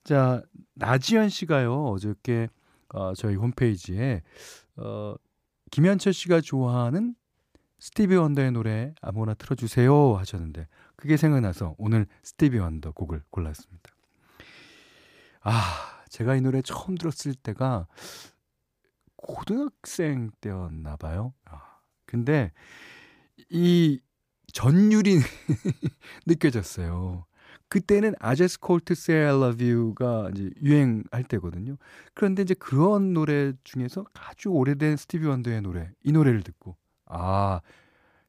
자 나지현 씨가요 어저께 저희 홈페이지에 어. 김현철 씨가 좋아하는 스티비 원더의 노래 아무거나 틀어주세요 하셨는데 그게 생각나서 오늘 스티비 원더 곡을 골랐습니다. 아, 제가 이 노래 처음 들었을 때가 고등학생 때였나 봐요. 근데 이 전율이 느껴졌어요. 그 때는 아 j 스 s t c a l d Say I Love You가 유행할 때거든요. 그런데 이제 그런 노래 중에서 아주 오래된 스티브 원더의 노래, 이 노래를 듣고, 아,